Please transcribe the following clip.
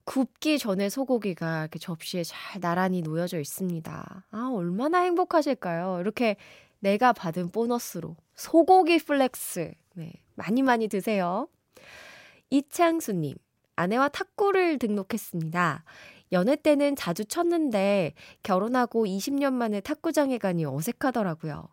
굽기 전에 소고기가 이렇게 접시에 잘 나란히 놓여져 있습니다. 아, 얼마나 행복하실까요? 이렇게 내가 받은 보너스로 소고기 플렉스. 네. 많이 많이 드세요. 이창수 님. 아내와 탁구를 등록했습니다. 연애 때는 자주 쳤는데 결혼하고 20년 만에 탁구장에 가니 어색하더라고요.